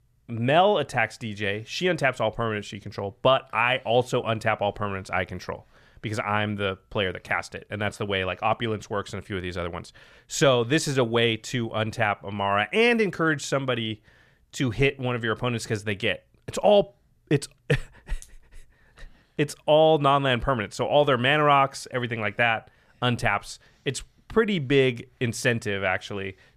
Mel attacks DJ, she untaps all permanents she control, but I also untap all permanents I control because I'm the player that cast it, and that's the way like Opulence works and a few of these other ones. So this is a way to untap Amara and encourage somebody to hit one of your opponents because they get it's all it's it's all non land permanents, so all their mana rocks, everything like that. Untaps, it's pretty big incentive actually